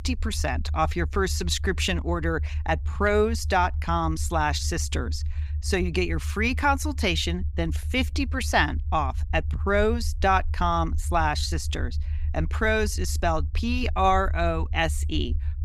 50% off your first subscription order at pros.com slash sisters. So you get your free consultation, then 50% off at pros.com slash sisters. And pros is spelled P-R-O-S-E.